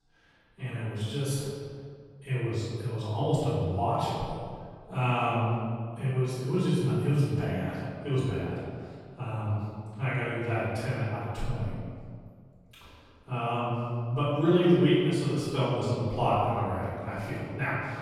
and it was just it was it was almost unwatchable um it was it was just not nu- it was bad it was bad um and i gotta give that a 10 out of 20 um but really the weakness of this film is in the plot and the writing i feel now